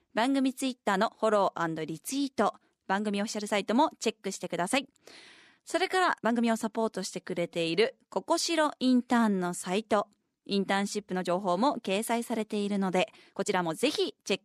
番組ツイッターのフォローリツイート番組オフィシャルサイトもチェックしてくださいそれから番組をサポートしてくれているここしろインターンのサイトインターンシップの情報も掲載されているのでこちらもぜひチェッ